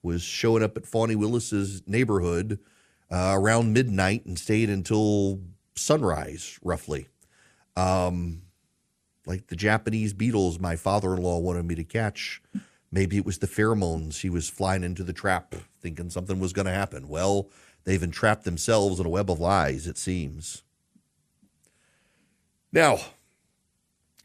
was showing up at Fawnie Willis's neighborhood uh, around midnight and stayed until sunrise roughly. Um like the Japanese beetles, my father in law wanted me to catch. Maybe it was the pheromones he was flying into the trap thinking something was going to happen. Well, they've entrapped themselves in a web of lies, it seems. Now,